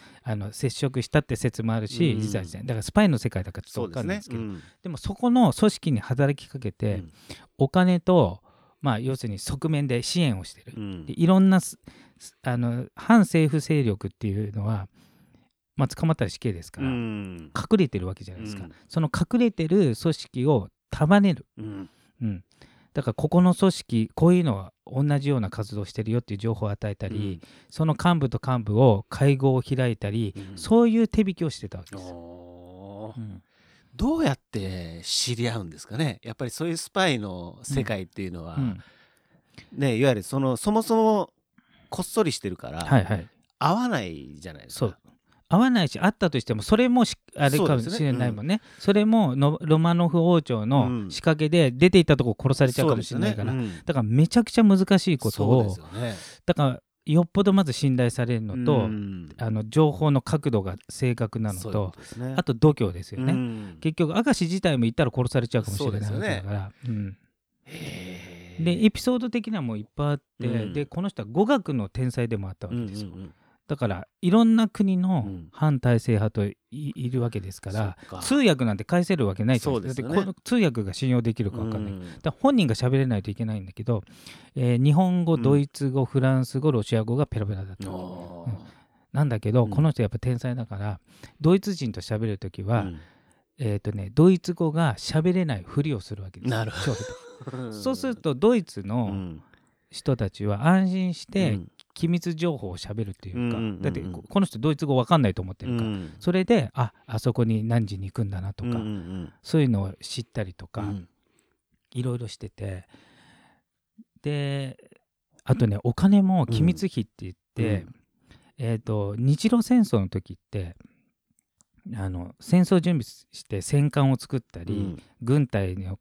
、あの接触したって説もあるし、うん、実はですねだからスパイの世界だからっかんですけどで,す、ねうん、でもそこの組織に働きかけて、うん、お金と、まあ、要するに側面で支援をしている、うん。いろんなあの反政府勢力っていうのは、まあ、捕まったら死刑ですから、うん、隠れてるわけじゃないですか、うん、その隠れてる組織を束ねる、うんうん、だからここの組織こういうのは同じような活動をしてるよっていう情報を与えたり、うん、その幹部と幹部を会合を開いたり、うん、そういう手引きをしてたわけです、うん、どうやって知り合うんですかねやっぱりそういうスパイの世界っていうのは、うんうん、ねいわゆるそ,のそもそも合わないし合ったとしてもそれもしあれかもしれないもんね,そ,ね、うん、それものロマノフ王朝の仕掛けで出ていったとこ殺されちゃうかもしれないから、ねうん、だからめちゃくちゃ難しいことを、ね、だからよっぽどまず信頼されるのと、うん、あの情報の角度が正確なのと、ね、あと度胸ですよね、うん、結局明石自体も行ったら殺されちゃうかもしれない、ね、から。うんへーでエピソード的なもういっぱいあって、うんで、この人は語学の天才でもあったわけですよ。うんうんうん、だから、いろんな国の反体制派とい,い,いるわけですからか、通訳なんて返せるわけないじゃないですか、ですね、でこ通訳が信用できるか分からない、うんうん、本人が喋れないといけないんだけど、えー、日本語、ドイツ語、うん、フランス語、ロシア語がペラペラだった。うん、なんだけど、うん、この人やっぱ天才だから、ドイツ人と喋る時は、うんえー、とき、ね、は、ドイツ語が喋れないふりをするわけです。なるほど そうするとドイツの人たちは安心して機密情報をしゃべるというか、うん、だってこの人ドイツ語わかんないと思ってるから、うん、それでああそこに何時に行くんだなとか、うん、そういうのを知ったりとか、うん、いろいろしててであとねお金も機密費って言って、うんえー、と日露戦争の時って。あの戦争準備して戦艦を作ったり、うん、軍隊を